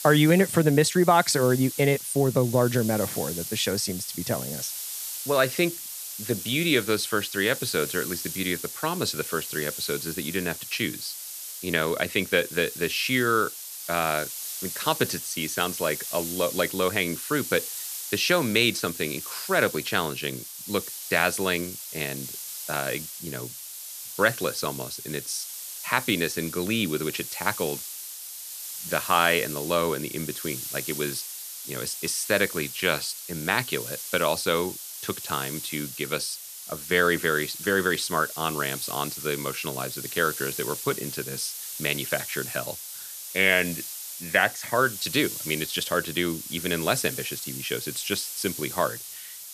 are you in it for the mystery box or are you in it for the larger metaphor that the show seems to be telling us? Well, I think the beauty of those first three episodes, or at least the beauty of the promise of the first three episodes, is that you didn't have to choose. You know, I think that the, the sheer, uh, I mean, competency sounds like a low, like low hanging fruit, but the show made something incredibly challenging look dazzling and uh, you know breathless almost in its happiness and glee with which it tackled the high and the low and the in between. Like it was you know aesthetically just immaculate, but also took time to give us a very very very very smart on ramps onto the emotional lives of the characters that were put into this manufactured hell and. That's hard to do. I mean, it's just hard to do, even in less ambitious TV shows. It's just simply hard,